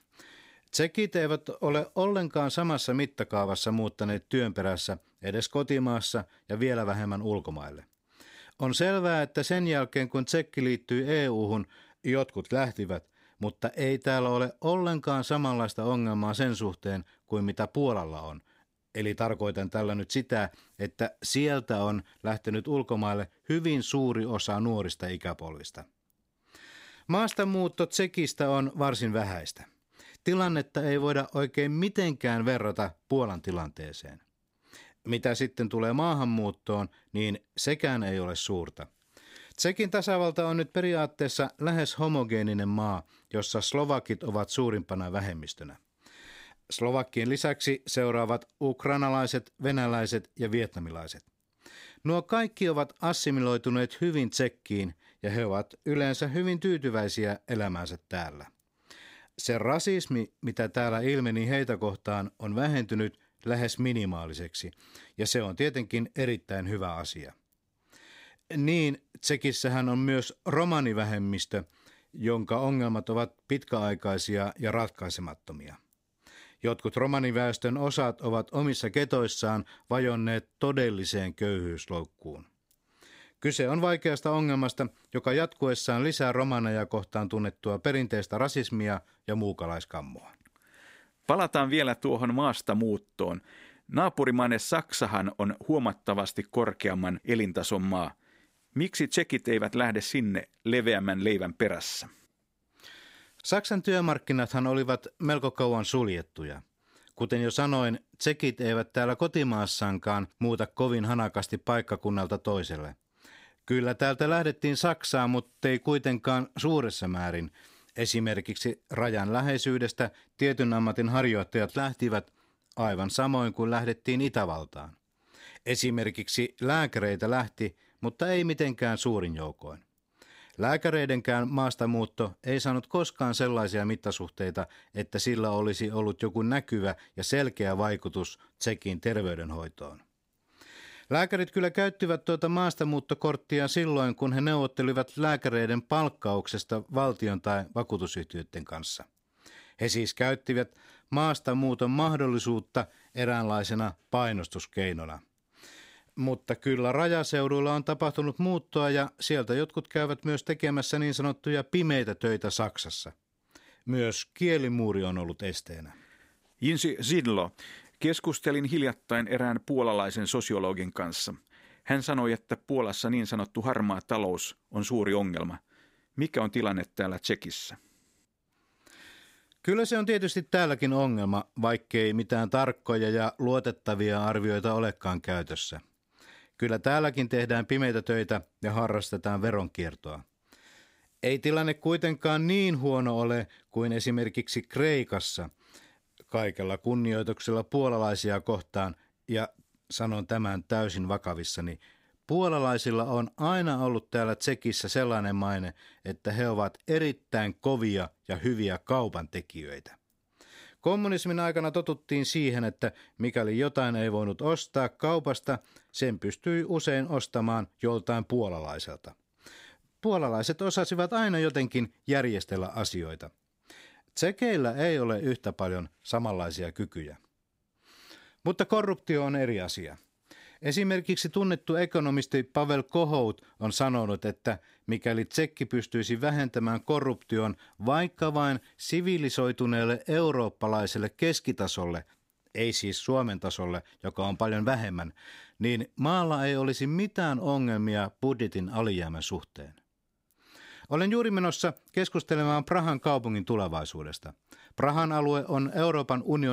Tsekit eivät ole ollenkaan samassa mittakaavassa muuttaneet työn perässä, edes kotimaassa ja vielä vähemmän ulkomaille. On selvää, että sen jälkeen kun Tsekki liittyy EU-hun, jotkut lähtivät, mutta ei täällä ole ollenkaan samanlaista ongelmaa sen suhteen kuin mitä Puolalla on. Eli tarkoitan tällä nyt sitä, että sieltä on lähtenyt ulkomaille hyvin suuri osa nuorista ikäpolvista. Maastamuutto Tsekistä on varsin vähäistä. Tilannetta ei voida oikein mitenkään verrata Puolan tilanteeseen. Mitä sitten tulee maahanmuuttoon, niin sekään ei ole suurta. Tsekin tasavalta on nyt periaatteessa lähes homogeeninen maa, jossa slovakit ovat suurimpana vähemmistönä. Slovakkien lisäksi seuraavat ukrainalaiset, venäläiset ja vietnamilaiset. Nuo kaikki ovat assimiloituneet hyvin tsekkiin ja he ovat yleensä hyvin tyytyväisiä elämäänsä täällä. Se rasismi, mitä täällä ilmeni heitä kohtaan, on vähentynyt lähes minimaaliseksi ja se on tietenkin erittäin hyvä asia. Niin, Tsekissähän on myös romanivähemmistö, jonka ongelmat ovat pitkäaikaisia ja ratkaisemattomia. Jotkut romaniväestön osat ovat omissa ketoissaan vajonneet todelliseen köyhyysloukkuun. Kyse on vaikeasta ongelmasta, joka jatkuessaan lisää romaneja kohtaan tunnettua perinteistä rasismia ja muukalaiskammoa. Palataan vielä tuohon maasta muuttoon. Naapurimainen Saksahan on huomattavasti korkeamman elintason maa. Miksi tsekit eivät lähde sinne leveämmän leivän perässä? Saksan työmarkkinathan olivat melko kauan suljettuja. Kuten jo sanoin, tsekit eivät täällä kotimaassaankaan muuta kovin hanakasti paikkakunnalta toiselle. Kyllä täältä lähdettiin Saksaa, mutta ei kuitenkaan suuressa määrin. Esimerkiksi rajan läheisyydestä tietyn ammatin harjoittajat lähtivät aivan samoin kuin lähdettiin Itävaltaan. Esimerkiksi lääkäreitä lähti mutta ei mitenkään suurin joukoin. Lääkäreidenkään maastamuutto ei saanut koskaan sellaisia mittasuhteita, että sillä olisi ollut joku näkyvä ja selkeä vaikutus Tsekin terveydenhoitoon. Lääkärit kyllä käyttivät tuota maastamuuttokorttia silloin, kun he neuvottelivat lääkäreiden palkkauksesta valtion tai vakuutusyhtiöiden kanssa. He siis käyttivät maastamuuton mahdollisuutta eräänlaisena painostuskeinona. Mutta kyllä rajaseudulla on tapahtunut muuttoa ja sieltä jotkut käyvät myös tekemässä niin sanottuja pimeitä töitä Saksassa. Myös kielimuuri on ollut esteenä. Jinsi Zidlo, keskustelin hiljattain erään puolalaisen sosiologin kanssa. Hän sanoi, että Puolassa niin sanottu harmaa talous on suuri ongelma. Mikä on tilanne täällä Tsekissä? Kyllä se on tietysti täälläkin ongelma, vaikkei mitään tarkkoja ja luotettavia arvioita olekaan käytössä. Kyllä täälläkin tehdään pimeitä töitä ja harrastetaan veronkiertoa. Ei tilanne kuitenkaan niin huono ole kuin esimerkiksi Kreikassa kaikella kunnioituksella puolalaisia kohtaan ja sanon tämän täysin vakavissani. Puolalaisilla on aina ollut täällä Tsekissä sellainen maine, että he ovat erittäin kovia ja hyviä kaupantekijöitä. Kommunismin aikana totuttiin siihen, että mikäli jotain ei voinut ostaa kaupasta, sen pystyi usein ostamaan joltain puolalaiselta. Puolalaiset osasivat aina jotenkin järjestellä asioita. Tsekeillä ei ole yhtä paljon samanlaisia kykyjä. Mutta korruptio on eri asia. Esimerkiksi tunnettu ekonomisti Pavel Kohout on sanonut, että mikäli Tsekki pystyisi vähentämään korruption vaikka vain sivilisoituneelle eurooppalaiselle keskitasolle, ei siis Suomen tasolle, joka on paljon vähemmän, niin maalla ei olisi mitään ongelmia budjetin suhteen. Olen juuri menossa keskustelemaan Prahan kaupungin tulevaisuudesta. Prahan alue on Euroopan